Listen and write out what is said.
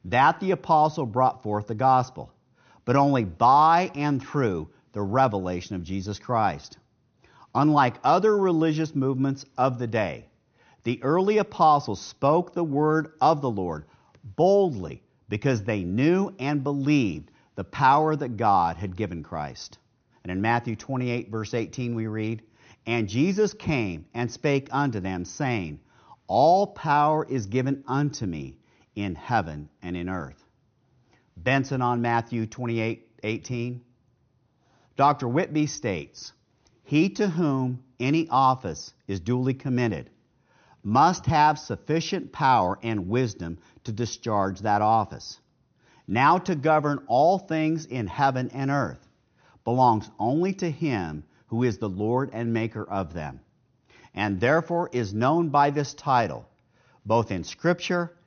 that the apostle brought forth the gospel, but only by and through the revelation of Jesus Christ. Unlike other religious movements of the day, the early apostles spoke the word of the Lord boldly because they knew and believed the power that God had given Christ. And in Matthew 28, verse 18, we read, "And Jesus came and spake unto them, saying, "All power is given unto me in heaven and in earth." Benson on Matthew 28:18. Dr. Whitby states. He to whom any office is duly committed must have sufficient power and wisdom to discharge that office. Now to govern all things in heaven and earth belongs only to him who is the Lord and maker of them, and therefore is known by this title both in scripture